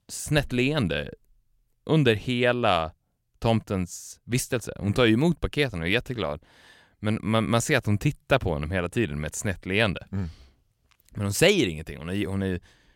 snett leende under hela tomtens vistelse. Hon tar ju emot paketen och är jätteglad. Men man, man ser att hon tittar på honom hela tiden med ett snett leende. Mm. Men hon säger ingenting. Hon är, hon, är,